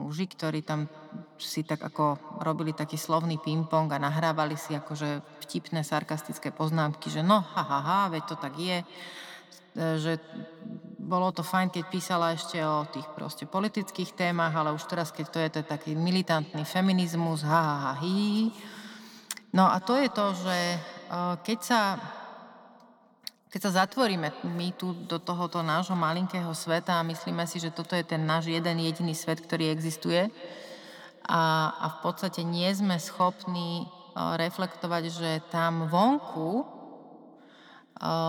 ktorí tam si tak ako robili taký slovný ping a nahrávali si akože vtipné sarkastické poznámky, že no, ha-ha-ha, veď to tak je. Že bolo to fajn, keď písala ešte o tých proste politických témach, ale už teraz, keď to je, to je taký militantný feminizmus, ha ha ha hi. No a to je to, že keď sa, keď sa zatvoríme my tu do tohoto nášho malinkého sveta a myslíme si, že toto je ten náš jeden jediný svet, ktorý existuje, a v podstate nie sme schopní reflektovať, že tam vonku